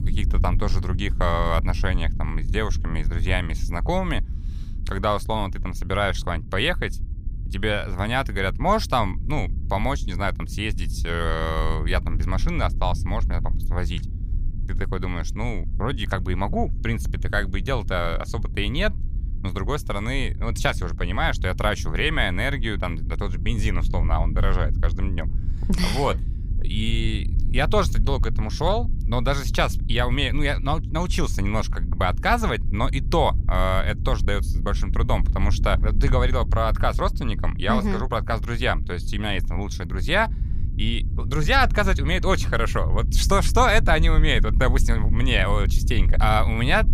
каких-то там тоже других отношениях там с девушками, с друзьями, со знакомыми, когда, условно, ты там собираешься куда-нибудь поехать, тебе звонят и говорят, можешь там, ну, помочь, не знаю, там съездить, я там без машины остался, можешь меня там просто возить, ты такой думаешь, ну, вроде как бы и могу, в принципе, ты как бы делал-то особо-то и нет. Но с другой стороны, вот сейчас я уже понимаю, что я трачу время, энергию, там на да, тот же бензин условно, а он дорожает каждым днем. Вот и я тоже долго к этому шел, но даже сейчас я умею, ну я научился немножко как бы отказывать, но и то э, это тоже дается с большим трудом, потому что ты говорила про отказ родственникам, я mm-hmm. вам скажу про отказ друзьям, то есть у меня есть там, лучшие друзья и друзья отказывать умеют очень хорошо. Вот что что это они умеют, вот допустим мне частенько, а у меня